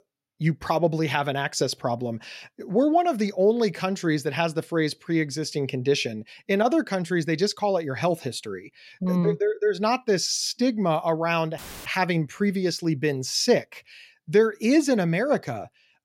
you probably have an access problem. We're one of the only countries that has the phrase "pre-existing condition." In other countries, they just call it your health history. Mm. There, there, there's not this stigma around having previously been sick. There is in America.